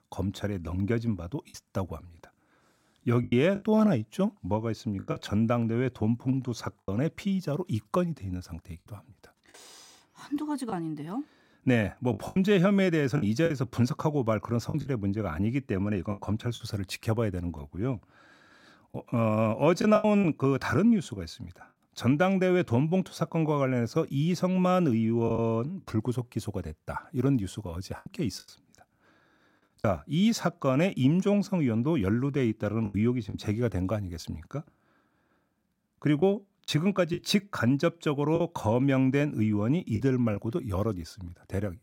검찰에 넘겨진 바도 있다고 었 합니다. 여기에 또 하나 있죠. 뭐가 있습니까? 전당대회 돈풍도 사건의 피의자로 입건이 되어 있는 상태이기도 합니다. 한두 가지가 아닌데요. 네, 뭐 범죄 혐의에 대해서는 이 자리에서 분석하고 말 그런 성질의 문제가 아니기 때문에 이건 검찰 수사를 지켜봐야 되는 거고요. 어, 어, 어제 나온 그 다른 뉴스가 있습니다. 전당대회 돈 봉투 사건과 관련해서 이성만 의원 불구속 기소가 됐다 이런 뉴스가 어제 함께 있었습니다. 자, 이 사건에 임종성 의원도 연루돼 있다는 의혹이 지금 제기가 된거 아니겠습니까? 그리고 지금까지 직간접적으로 거명된 의원이 이들 말고도 여러 있습니다. 대략